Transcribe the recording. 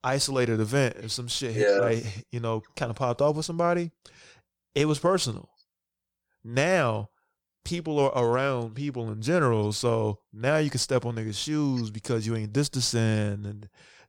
isolated event or some shit hit, yeah. like, you know kind of popped off with somebody it was personal now People are around people in general, so now you can step on niggas' shoes because you ain't distancing,